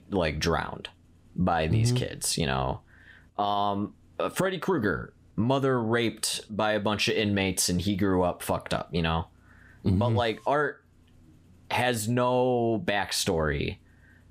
like drowned by these mm-hmm. kids. You know, um. Uh, freddy krueger mother raped by a bunch of inmates and he grew up fucked up you know mm-hmm. but like art has no backstory